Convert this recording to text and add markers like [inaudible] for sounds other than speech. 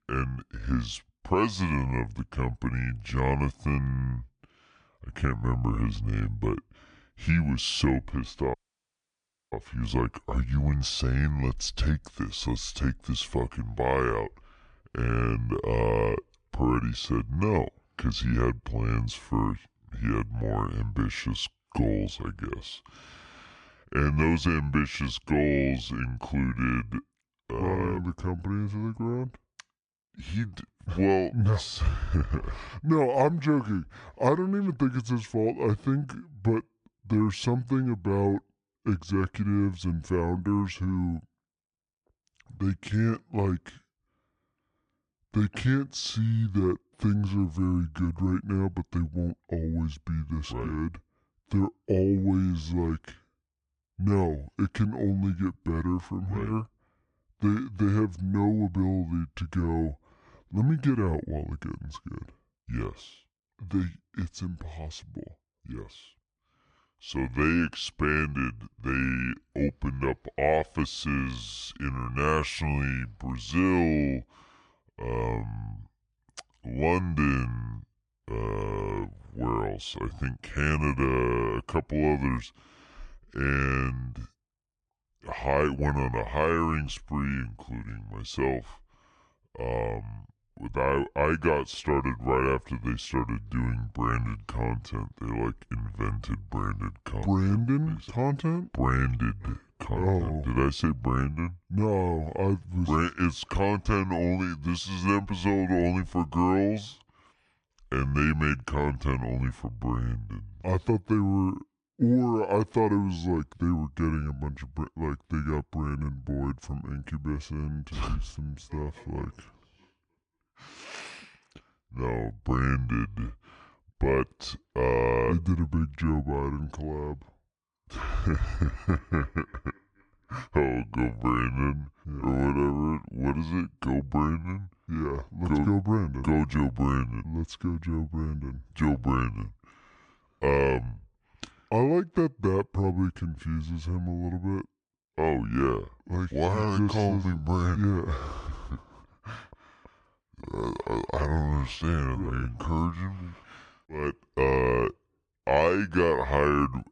and his president of the company Jonathan i can't remember his name but he was so pissed off he was like are you insane let's take this let's take this fucking buyout and uh, peretti said no cuz he had plans for he had more ambitious goals i guess and those ambitious goals included uh, running the company into the ground he well [laughs] no. [laughs] no i'm joking i don't even think it's his fault i think but there's something about Executives and founders who, they can't like, they can't see that things are very good right now. But they won't always be this right. good. They're always like, no, it can only get better from right. here. They they have no ability to go. Let me get out while it getting's good. Yes, they. It's impossible. Yes. So they expanded. They opened up offices internationally: Brazil, um, London, uh, where else? I think Canada. A couple others and high went on a hiring spree including myself um with I I got started right after they started doing branded content they like invented branded content Brandon basically. content branded content oh. did i say brandon no i was Bra- it's content only this is an episode only for girls and they made content only for brandon i thought they were or i thought it was like they were getting a bunch of like they got brandon boyd from incubus in to do some [laughs] stuff like no branded but uh they did a big joe biden collab [laughs] oh, go Brandon yeah. or whatever. What is it? Go Brandon? Yeah, let's go, go Brandon. Go Joe Brandon. Let's go Joe Brandon. Joe Brandon. Um, I like that that probably confuses him a little bit. Oh, yeah. Like, Why are they calling me Brandon? Yeah. [laughs] I, I don't understand. Are [laughs] they encouraging me? But uh, I got hired